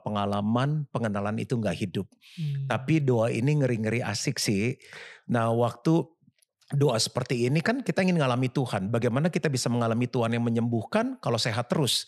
pengalaman, pengenalan itu nggak hidup. Hmm. Tapi doa ini ngeri-ngeri asik sih. Nah waktu doa seperti ini kan kita ingin ngalami Tuhan. Bagaimana kita bisa mengalami Tuhan yang menyembuhkan kalau sehat terus.